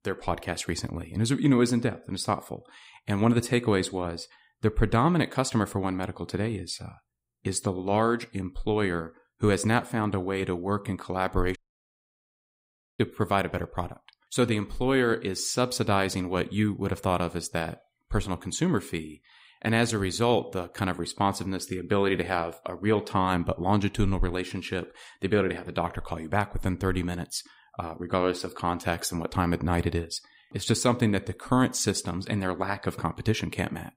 their podcast recently and is, you know, is in depth and is thoughtful. And one of the takeaways was, the predominant customer for One Medical today is uh, is the large employer who has not found a way to work in collaboration to provide a better product. So the employer is subsidizing what you would have thought of as that personal consumer fee. And as a result, the kind of responsiveness, the ability to have a real-time but longitudinal relationship, the ability to have the doctor call you back within 30 minutes, uh, regardless of context and what time at night it is, it's just something that the current systems and their lack of competition can't